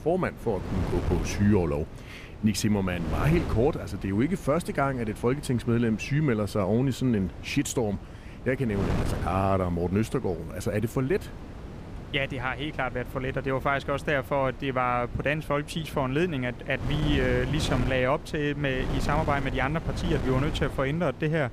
formand for at kunne gå på sygeårlov. Nick Simmermann, bare helt kort, altså det er jo ikke første gang, at et folketingsmedlem sygemelder sig oven i sådan en shitstorm. Jeg kan nævne Nasser og Morten Østergaard. Altså, er det for let Ja, det har helt klart været for let, og det var faktisk også derfor, at det var på Dansk Folkeparti's foranledning, at, at vi øh, ligesom lagde op til med, i samarbejde med de andre partier, at vi var nødt til at få det her.